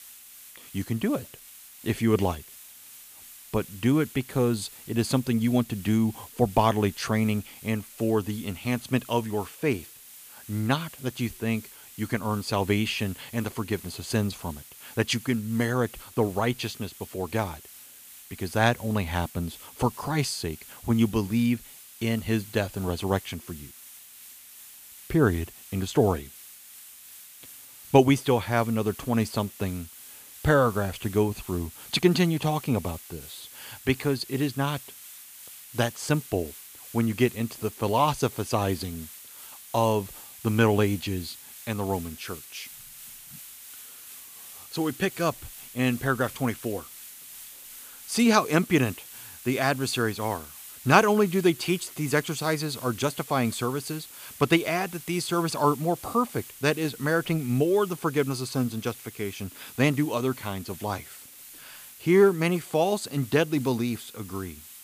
You can do it if you would like, but do it because it is something you want to do for bodily training and for the enhancement of your faith. Not that you think you can earn salvation and the forgiveness of sins from it, that you can merit the righteousness before God, because that only happens for Christ's sake when you believe in his death and resurrection for you. Period. End of story. But we still have another 20 something paragraphs to go through to continue talking about this, because it is not that simple when you get into the philosophizing of the Middle Ages and the Roman Church. So we pick up in paragraph 24. See how impudent the adversaries are. Not only do they teach that these exercises are justifying services, but they add that these services are more perfect, that is meriting more the forgiveness of sins and justification than do other kinds of life. Here many false and deadly beliefs agree.